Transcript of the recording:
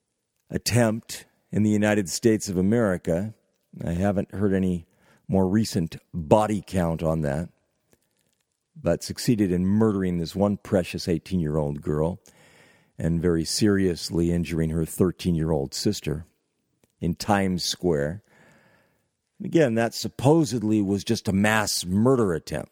attempt in the United States of America. I haven't heard any more recent body count on that, but succeeded in murdering this one precious 18 year old girl and very seriously injuring her 13 year old sister in Times Square. Again, that supposedly was just a mass murder